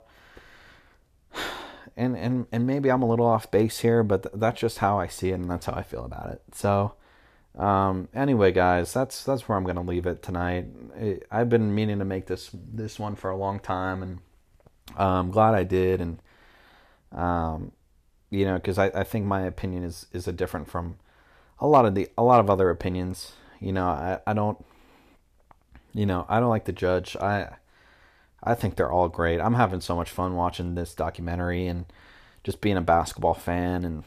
and and, and maybe I'm a little off base here, but th- that's just how I see it and that's how I feel about it. So, um, anyway, guys, that's, that's where I'm going to leave it tonight, I've been meaning to make this, this one for a long time, and uh, I'm glad I did, and, um, you know, because I, I think my opinion is, is a different from a lot of the, a lot of other opinions, you know, I, I don't, you know, I don't like to judge, I, I think they're all great, I'm having so much fun watching this documentary, and just being a basketball fan, and,